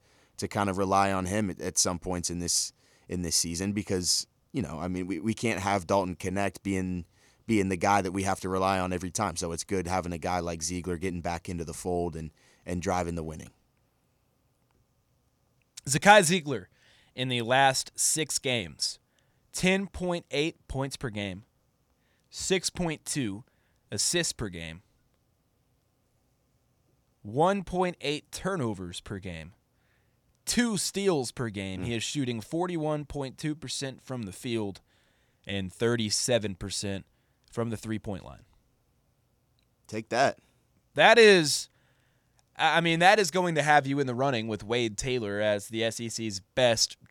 to kind of rely on him at some points in this in this season because, you know, I mean we, we can't have Dalton connect being being the guy that we have to rely on every time. So it's good having a guy like Ziegler getting back into the fold and, and driving the winning. Zakai Ziegler in the last six games points per game, 6.2 assists per game, 1.8 turnovers per game, two steals per game. Mm. He is shooting 41.2% from the field and 37% from the three point line. Take that. That is, I mean, that is going to have you in the running with Wade Taylor as the SEC's best